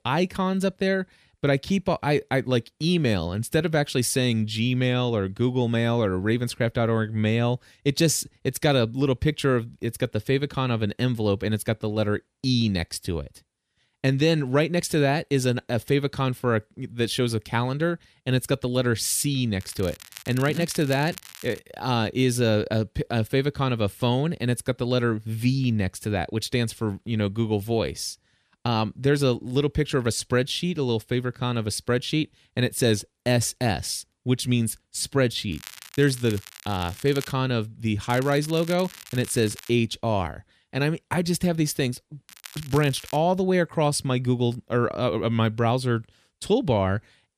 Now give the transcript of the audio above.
icons up there but I keep I, I like email, instead of actually saying Gmail or Google mail or Ravenscraft.org mail, it just it's got a little picture of it's got the favicon of an envelope and it's got the letter E next to it. And then right next to that is an, a favicon for a, that shows a calendar and it's got the letter C next to it. And right mm-hmm. next to that uh, is a, a, a favicon of a phone and it's got the letter V next to that, which stands for you know Google Voice. Um, there's a little picture of a spreadsheet a little favicon of a spreadsheet and it says ss which means spreadsheet there's the uh, favicon of the high rise logo and it says hr and i mean, I just have these things branched all the way across my google or uh, my browser toolbar